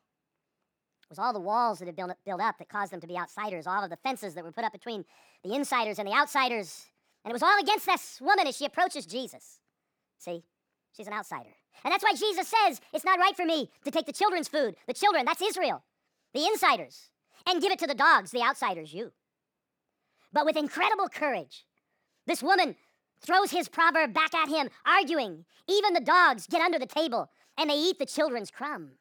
it was all the walls that had built up that caused them to be outsiders all of the fences that were put up between the insiders and the outsiders and it was all against this woman as she approaches Jesus see she's an outsider and that's why Jesus says it's not right for me to take the children's food the children that's israel the insiders and give it to the dogs, the outsiders, you. But with incredible courage, this woman throws his proverb back at him, arguing. Even the dogs get under the table and they eat the children's